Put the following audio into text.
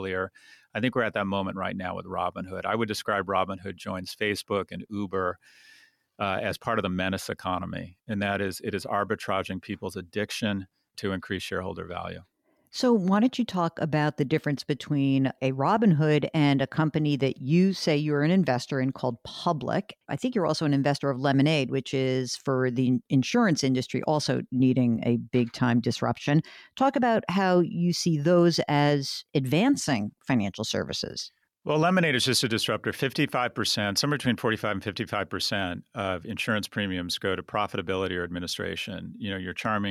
i think we're at that moment right now with robinhood i would describe robinhood joins facebook and uber uh, as part of the menace economy and that is it is arbitraging people's addiction to increase shareholder value. So, why don't you talk about the difference between a Robinhood and a company that you say you're an investor in called Public? I think you're also an investor of Lemonade, which is for the insurance industry, also needing a big time disruption. Talk about how you see those as advancing financial services. Well, Lemonade is just a disruptor. 55%, somewhere between 45 and 55% of insurance premiums go to profitability or administration. You know, you're